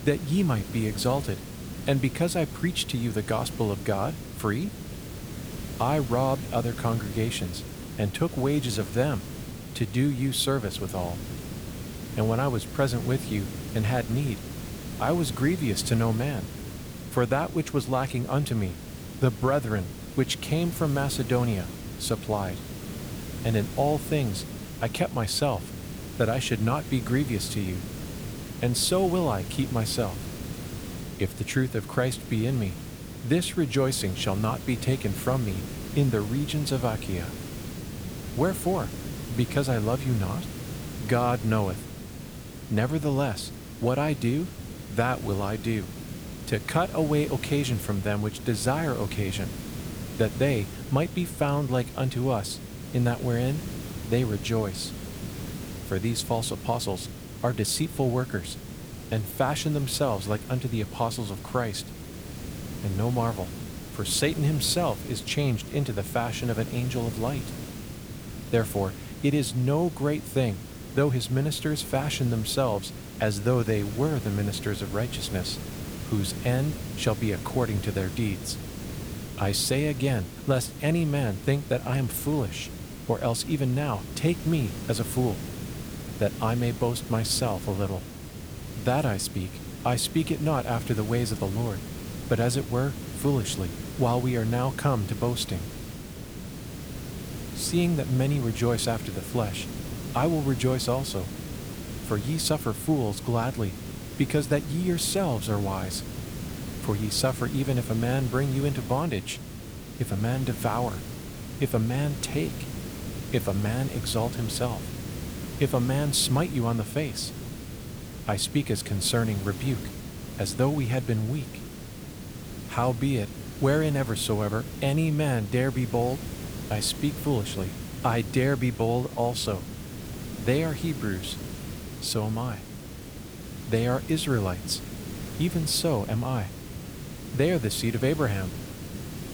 that ye might be exalted, and because I preached to you the gospel of God, free? I robbed other congregations, and took wages of them to do you service withal. And when I was present with you and had need, I was grievous to no man, for that which was lacking unto me, the brethren which came from Macedonia supplied. And in all things, I kept myself, that I should not be grievous to you, and so will I keep myself. If the truth of Christ be in me, this rejoicing shall not be taken from me in the regions of Achaia. Wherefore, because I love you not? God knoweth. Nevertheless, what I do, that will I do, to cut away occasion from them which desire occasion, that they might be found like unto us in that wherein. They rejoice. For these false apostles are deceitful workers, and fashion themselves like unto the apostles of Christ. And no marvel, for Satan himself is changed into the fashion of an angel of light. Therefore, it is no great thing, though his ministers fashion themselves as though they were the ministers of righteousness, whose end shall be according to their deeds. I say again, lest any man think that I am foolish. Or else, even now, take me as a fool, that I may boast myself a little. That I speak, I speak it not after the ways of the Lord, but as it were, foolishly, while we are now come to boasting. Seeing that many rejoice after the flesh, I will rejoice also. For ye suffer fools gladly, because that ye yourselves are wise. For ye suffer even if a man bring you into bondage, if a man devour, if a man take, if a man exalt himself, if a man smite you on the face, I speak as concerning rebuke, as though we had been weak. How it, wherein ever soever any man dare be bold, I speak foolishly, I dare be bold also. They are Hebrews, so am I. They are Israelites, even so am I. They are the seed of Abraham,